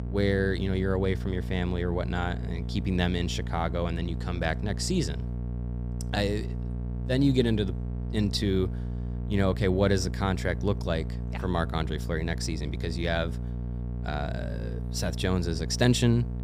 where you know you're away from your family or whatnot and keeping them in chicago and then you come back next season i then you get into the into you know okay what does the contract look like yeah. for mark andre flurry next season because you have uh seth jones's extension